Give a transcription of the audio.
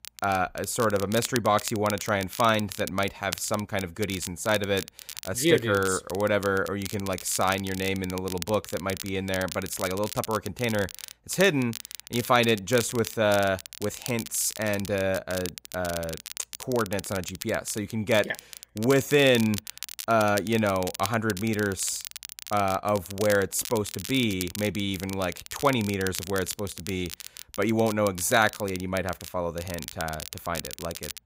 uh, a sort of a mystery box you want to try and find that might have some kind of goodies inside of it, a sticker Geo-deans. or whatever, or you can like sign your name in the little book that might be in there. But it's like a little tupperware container. It's hidden, and you find it just with uh, with hints and uh, uh, uh, coordinates on a GPS, so you can get yeah. within uh, you know hundred meters. Uh, of where it's supposed to be, maybe even like twenty meters of where it's supposed to be, but you won't know exactly, and you might have to follow the hint uh, to find it. Like it,